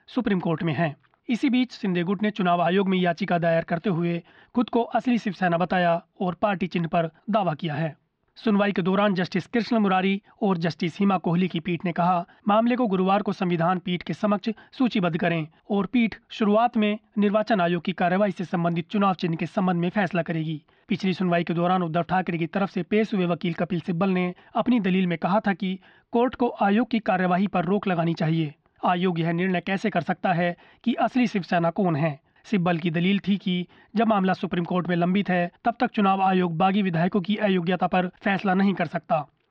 supreme court में है इसी बीच गुट ने चुनाव आयोग में याचिका दायर करते हुए खुद को असली शिवसेना बताया और पार्टी चिन्ह पर दावा किया है सुनवाई के दौरान जस्टिस कृष्ण मुरारी और जस्टिस हिमा कोहली की पीठ ने कहा मामले को गुरुवार को संविधान पीठ के समक्ष सूचीबद्ध करें और पीठ शुरुआत में निर्वाचन आयोग की कार्यवाही से संबंधित चुनाव चिन्ह के संबंध में फैसला करेगी पिछली सुनवाई के दौरान उद्धव ठाकरे की तरफ से पेश हुए वकील कपिल सिब्बल ने अपनी दलील में कहा था की कोर्ट को आयोग की कार्यवाही आरोप रोक लगानी चाहिए आयोग यह निर्णय कैसे कर सकता है कि असली शिवसेना कौन है सिब्बल की दलील थी कि जब मामला सुप्रीम कोर्ट में लंबित है तब तक चुनाव आयोग बागी विधायकों की अयोग्यता पर फैसला नहीं कर सकता